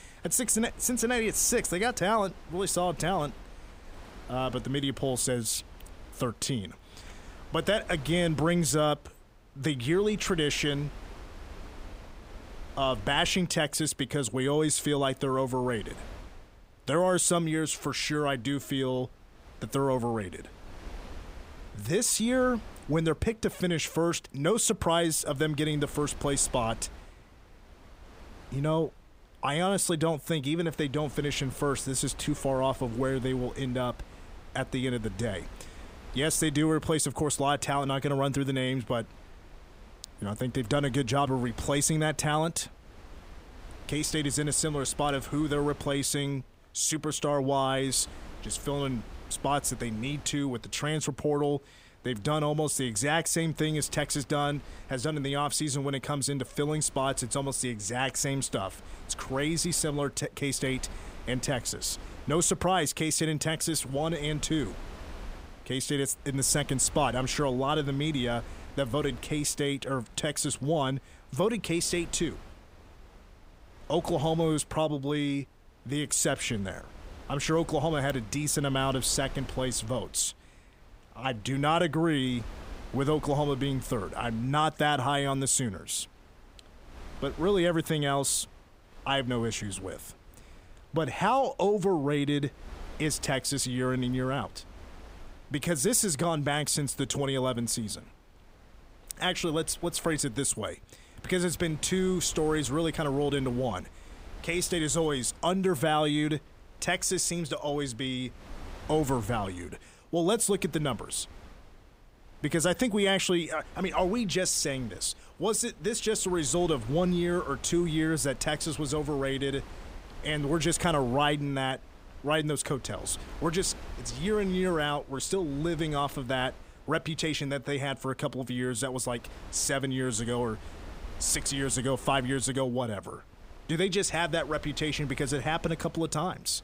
at six. Cincinnati at six, they got talent, really solid talent. Uh, but the media poll says. 13. But that again brings up the yearly tradition of bashing Texas because we always feel like they're overrated. There are some years for sure I do feel that they're overrated. This year when they're picked to finish first, no surprise of them getting the first place spot. You know, I honestly don't think even if they don't finish in first, this is too far off of where they will end up at the end of the day. Yes, they do replace, of course, a lot of talent, not gonna run through the names, but you know, I think they've done a good job of replacing that talent. K State is in a similar spot of who they're replacing, superstar wise, just filling spots that they need to with the transfer portal. They've done almost the exact same thing as Texas done, has done in the offseason when it comes into filling spots. It's almost the exact same stuff. It's crazy similar to K State and Texas. No surprise, K State and Texas one and two. K-State is in the second spot. I'm sure a lot of the media that voted K-State or Texas one voted K-State two. Oklahoma is probably the exception there. I'm sure Oklahoma had a decent amount of second place votes. I do not agree with Oklahoma being third. I'm not that high on the Sooners. But really everything else, I have no issues with. But how overrated is Texas year in and year out? Because this has gone back since the twenty eleven season actually let's let's phrase it this way, because it's been two stories really kind of rolled into one. K state is always undervalued. Texas seems to always be overvalued. Well, let's look at the numbers because I think we actually I mean are we just saying this? Was it this just a result of one year or two years that Texas was overrated, and we're just kind of riding that? Riding those coattails, we're just—it's year in, year out. We're still living off of that reputation that they had for a couple of years. That was like seven years ago, or six years ago, five years ago, whatever. Do they just have that reputation because it happened a couple of times,